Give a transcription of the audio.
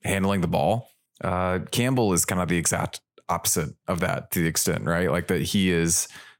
handling the ball uh, campbell is kind of the exact opposite of that to the extent right like that he is